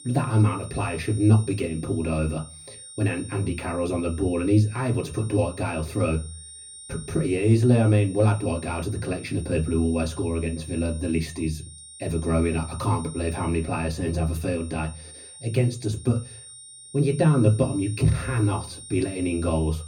That amount of players should not be getting pulled over when Andy Carroll's on the ball and he's able to put Dwight Gale through. P- pretty easily. I mean, we'll add Dwight go to the collection of people who always score against Villa. The list is ever-growing. I-, I can't believe how many players seem to have a field day against us. But when you're down the bottom, you cannot be letting in goals